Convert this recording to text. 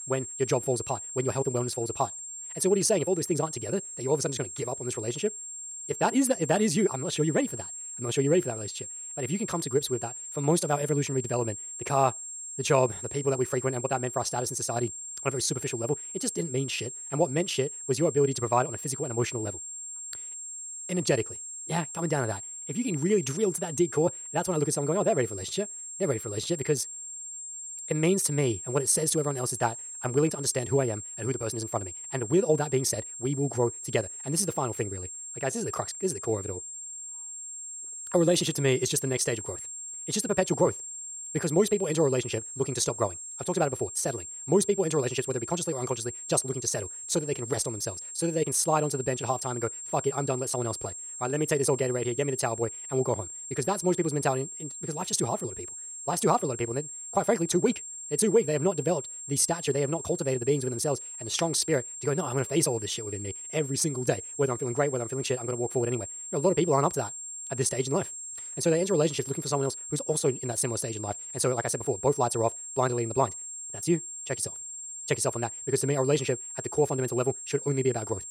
when your job falls apart, when your health and wellness falls apart. And so, what are you saying? If all those things aren't together, that you're all of a sudden just going to give up on this relationship? If that, is the, if that is you, I'm not sure you're ready for that. I'm not sure you're ready for that relationship. But if you can come to grips with that, for most of our evolutionary development, the car, the job, the people that we frequent, and what that meant for our status in society on a very superficial level, it just didn't mean shit. And what meant shit was your ability to provide on a physical and emotional level. Energetically, yeah, coming down to that. If you can really drill to that deep core, that's when I look at someone going, Oh, they're ready for a relationship. They're ready for a relationship because it means to me, and what it says to everyone else is that I'm willing to understand who I am and who the person is in front of me. And with all that being said, we will grow together. And this is the final thing, really. Like, guys, this is the crux, this is the core of it all. A relationship to me is just the next stage of growth. It's just the perpetual growth because most people enter a relationship looking to stop growing. I've talked about it before, settling. Most people enter relationships, whether it be consciously or unconsciously, just looking to settle so that they can rest on themselves, so that they can slide onto the bench at halftime and go, fuck it, I'm done, let someone else play. All right? let me take this old Gatorade here, get me the towel boy, and we'll go home. Because that's most people's mentality, in, in, because life's just too hard for a lot of people. Life's too hard for a lot of people, and then, quite frankly, too weak. They're too weak. They have not developed the stature. They have not cultivated the beings within themselves and the strong spirit to go. No, I'm going to face all of this shit within me every single day, whether I'm feeling great, whether I'm feeling shit. I'm going to walk forward anyway. You know, a lot of people aren't up to that at this stage in life, and so they enter relationships looking for someone else who's also in that similar stage in life. And so, like I said before, both lights are off. Blind are leading the blind. That's you, check yourself. Check yourself on that because to me, our relationship at the core fundamental level should only be about growth,